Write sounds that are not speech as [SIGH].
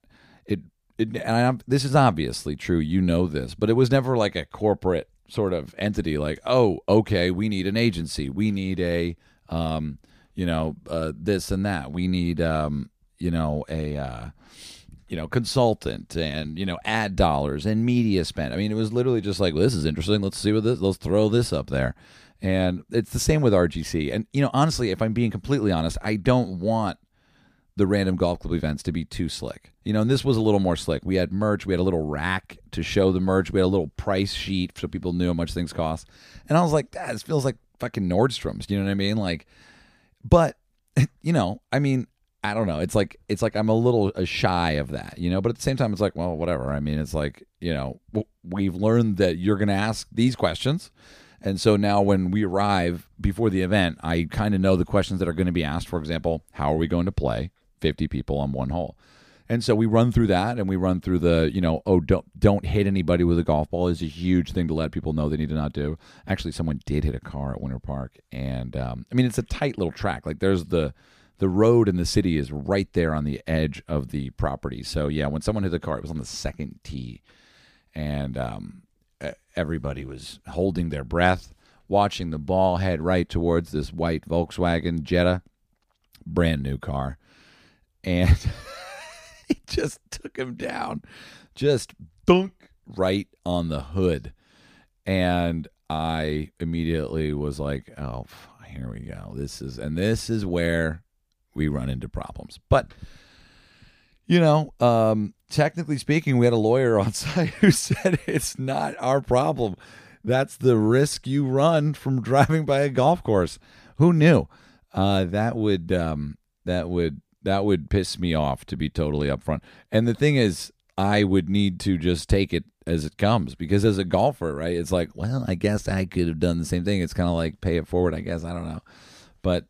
it it. And this is obviously true, you know this, but it was never like a corporate sort of entity. Like, oh, okay, we need an agency, we need a um. You know, uh, this and that. We need, um, you know, a, uh, you know, consultant and you know, ad dollars and media spend. I mean, it was literally just like, well, this is interesting. Let's see what this. Let's throw this up there. And it's the same with RGC. And you know, honestly, if I'm being completely honest, I don't want the random golf club events to be too slick. You know, and this was a little more slick. We had merch. We had a little rack to show the merch. We had a little price sheet so people knew how much things cost. And I was like, ah, this feels like fucking Nordstrom's. You know what I mean? Like but you know i mean i don't know it's like it's like i'm a little shy of that you know but at the same time it's like well whatever i mean it's like you know we've learned that you're going to ask these questions and so now when we arrive before the event i kind of know the questions that are going to be asked for example how are we going to play 50 people on one hole and so we run through that, and we run through the, you know, oh, don't don't hit anybody with a golf ball is a huge thing to let people know they need to not do. Actually, someone did hit a car at Winter Park, and um, I mean, it's a tight little track. Like there's the the road in the city is right there on the edge of the property. So yeah, when someone hit the car, it was on the second tee, and um, everybody was holding their breath, watching the ball head right towards this white Volkswagen Jetta, brand new car, and. [LAUGHS] He just took him down, just bunk right on the hood. And I immediately was like, Oh, here we go. This is, and this is where we run into problems. But, you know, um, technically speaking, we had a lawyer on site who said, it's not our problem. That's the risk you run from driving by a golf course. Who knew, uh, that would, um, that would that would piss me off to be totally upfront and the thing is i would need to just take it as it comes because as a golfer right it's like well i guess i could have done the same thing it's kind of like pay it forward i guess i don't know but